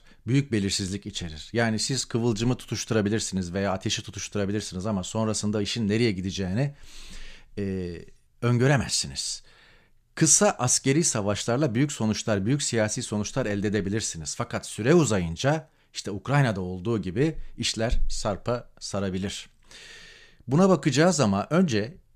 büyük belirsizlik içerir. Yani siz kıvılcımı tutuşturabilirsiniz veya ateşi tutuşturabilirsiniz ama sonrasında işin nereye gideceğini e, öngöremezsiniz kısa askeri savaşlarla büyük sonuçlar, büyük siyasi sonuçlar elde edebilirsiniz. Fakat süre uzayınca işte Ukrayna'da olduğu gibi işler sarpa sarabilir. Buna bakacağız ama önce